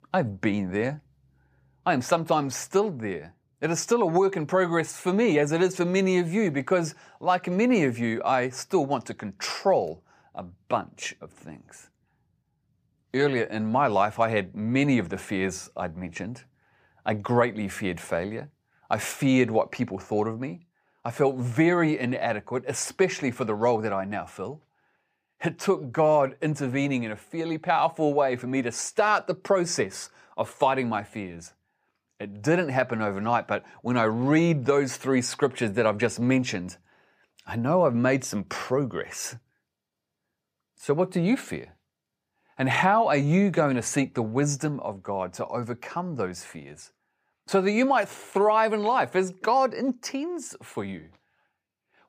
I've been there. I am sometimes still there. It is still a work in progress for me, as it is for many of you, because like many of you, I still want to control a bunch of things earlier in my life i had many of the fears i'd mentioned i greatly feared failure i feared what people thought of me i felt very inadequate especially for the role that i now fill it took god intervening in a fairly powerful way for me to start the process of fighting my fears it didn't happen overnight but when i read those three scriptures that i've just mentioned i know i've made some progress so what do you fear? And how are you going to seek the wisdom of God to overcome those fears so that you might thrive in life as God intends for you.